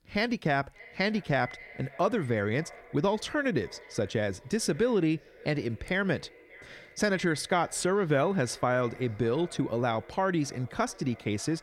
handicap, handicapped, and other variants with alternatives such as disability and impairment. Senator Scott Surrival has filed a bill to allow parties in custody cases